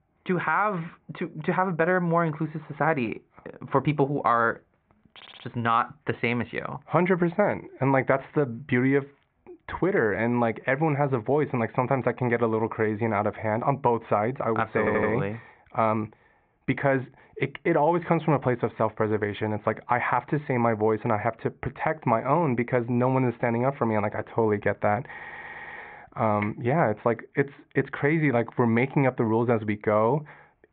to have to, to have a better, more inclusive society for people who are. Just not the same as you. Hundred percent, and like that's the beauty of Twitter. And like everyone has a voice, and like sometimes I can get a little crazy and out of hand on both sides. I would Absolutely. say, um, because it it always comes from a place of self preservation. It's like I have to say my voice and I have to protect my own because no one is standing up for me. And like I totally get that. Um, yeah, it's like it's it's crazy. Like we're making up the rules as we go,